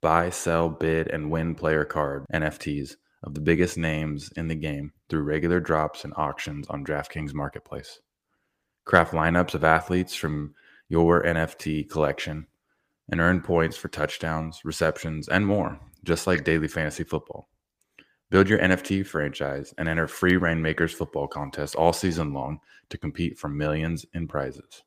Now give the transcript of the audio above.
buy sell bid and win player card NFTs of the biggest names in the game through regular drops and auctions on DraftKings marketplace craft lineups of athletes from your NFT collection and earn points for touchdowns receptions and more just like daily fantasy football build your NFT franchise and enter free rainmakers football contest all season long to compete for millions in prizes